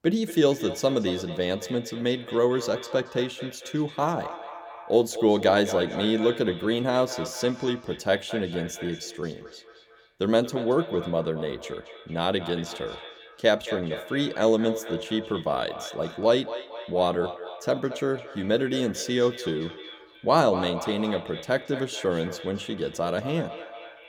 But he feels that some of these advancements have made growers' expectations too high. Old school guys like me look at a greenhouse as simply protection against the extremes. They're meant to work with Mother Nature, not against her, capturing the free elements that she provides, like light, water, temperature, humidity, and CO2, while maintaining a protective assurance when she gets out of hand.